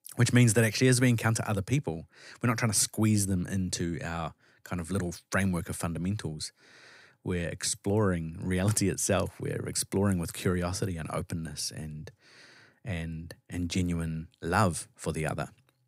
Which means that actually, as we encounter other people, we're not trying to squeeze them into our kind of little framework of fundamentals. We're exploring reality itself, we're exploring with curiosity and openness and, and, and genuine love for the other